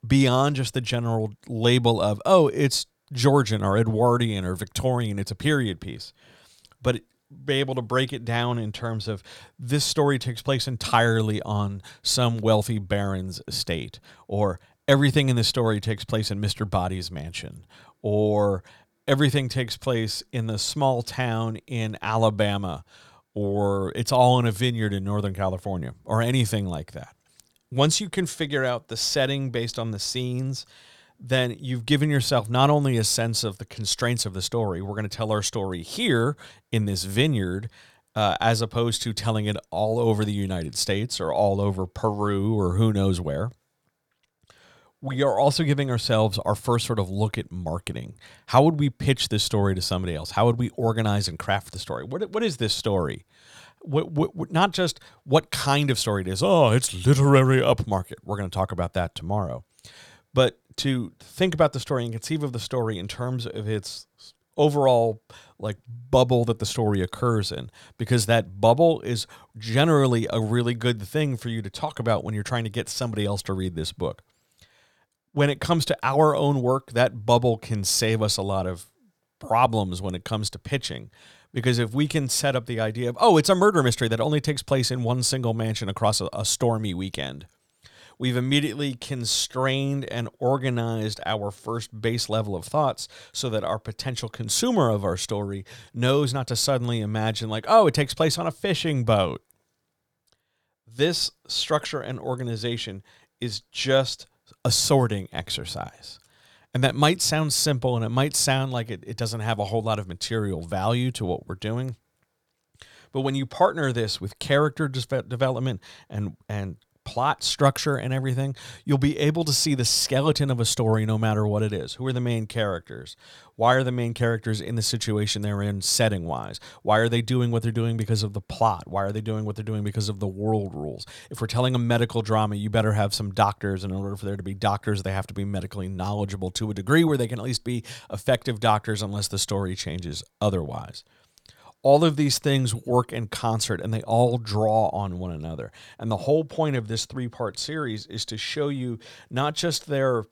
beyond just the general label of, oh, it's Georgian or Edwardian or Victorian, it's a period piece. But be able to break it down in terms of this story takes place entirely on some wealthy baron's estate, or everything in this story takes place in Mr. Body's mansion, or Everything takes place in the small town in Alabama, or it's all in a vineyard in Northern California, or anything like that. Once you can figure out the setting based on the scenes, then you've given yourself not only a sense of the constraints of the story, we're going to tell our story here in this vineyard, uh, as opposed to telling it all over the United States or all over Peru or who knows where we are also giving ourselves our first sort of look at marketing how would we pitch this story to somebody else how would we organize and craft the story what, what is this story what, what, what not just what kind of story it is oh it's literary upmarket we're going to talk about that tomorrow but to think about the story and conceive of the story in terms of its overall like bubble that the story occurs in because that bubble is generally a really good thing for you to talk about when you're trying to get somebody else to read this book when it comes to our own work that bubble can save us a lot of problems when it comes to pitching because if we can set up the idea of oh it's a murder mystery that only takes place in one single mansion across a, a stormy weekend we've immediately constrained and organized our first base level of thoughts so that our potential consumer of our story knows not to suddenly imagine like oh it takes place on a fishing boat this structure and organization is just a sorting exercise, and that might sound simple, and it might sound like it, it doesn't have a whole lot of material value to what we're doing. But when you partner this with character de- development and and plot structure and everything. You'll be able to see the skeleton of a story no matter what it is. Who are the main characters? Why are the main characters in the situation they're in setting-wise? Why are they doing what they're doing because of the plot? Why are they doing what they're doing because of the world rules? If we're telling a medical drama, you better have some doctors and in order for there to be doctors, they have to be medically knowledgeable to a degree where they can at least be effective doctors unless the story changes otherwise. All of these things work in concert and they all draw on one another. And the whole point of this three-part series is to show you not just their